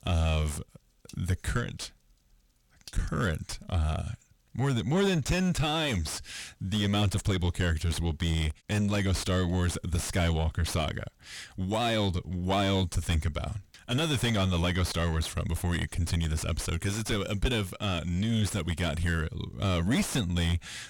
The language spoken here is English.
of the current current uh more than, more than 10 times the amount of playable characters will be in LEGO Star Wars The Skywalker Saga. Wild, wild to think about. Another thing on the LEGO Star Wars front before we continue this episode, because it's a, a bit of uh, news that we got here uh, recently